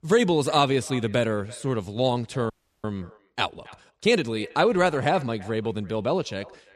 Vrabel is obviously the better sort of long-term outlook. Candidly, I would rather have Mike Vrabel than Bill Belichick.